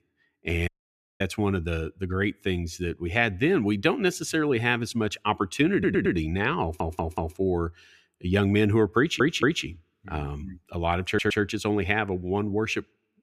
and that's one of the the great things that we had then. We don't necessarily have as much opportunity now for young men who are preaching. Um, mm-hmm. A lot of churches only have a one worship.